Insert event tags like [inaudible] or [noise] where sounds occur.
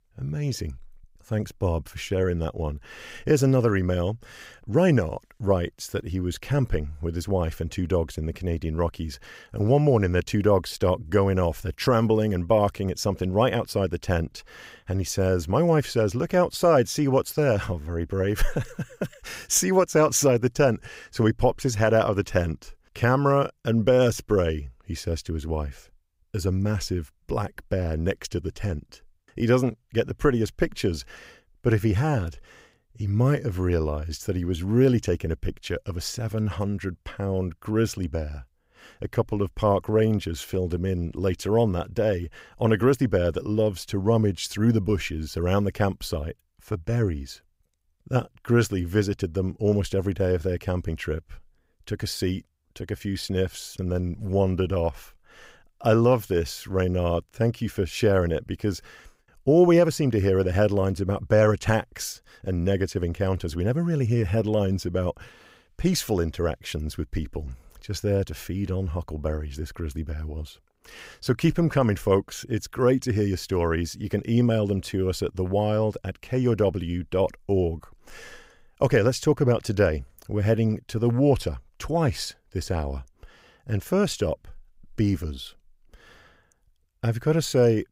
Amazing. Thanks, Bob, for sharing that one. Here's another email. Reinhardt writes that he was camping with his wife and two dogs in the Canadian Rockies. And one morning, their two dogs start going off. They're trembling and barking at something right outside the tent. And he says, My wife says, look outside, see what's there. Oh, very brave. [laughs] see what's outside the tent. So he pops his head out of the tent. Camera and bear spray, he says to his wife. There's a massive black bear next to the tent. He doesn't get the prettiest pictures. But if he had, he might have realised that he was really taking a picture of a 700-pound grizzly bear. A couple of park rangers filled him in later on that day on a grizzly bear that loves to rummage through the bushes around the campsite for berries. That grizzly visited them almost every day of their camping trip, took a seat, took a few sniffs, and then wandered off. I love this, Reynard. Thank you for sharing it because. All we ever seem to hear are the headlines about bear attacks and negative encounters. We never really hear headlines about peaceful interactions with people. Just there to feed on huckleberries, this grizzly bear was. So keep them coming, folks. It's great to hear your stories. You can email them to us at thewild at kow.org. Okay, let's talk about today. We're heading to the water twice this hour. And first up, beavers. I've got to say